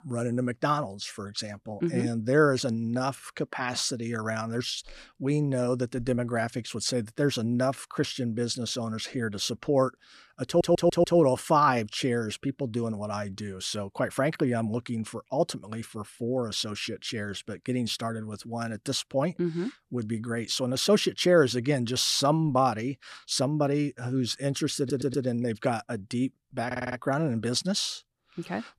Run into McDonald's, for example, mm-hmm. and there is enough capacity around. There's, we know that the demographics would say that there's enough Christian business owners here to support a total of five chairs, people doing what I do. So quite frankly, I'm looking for ultimately for four associate chairs, but getting started with one at this point mm-hmm. would be great. So an associate chair is again, just somebody, somebody who's interested in they've got a deep background in business.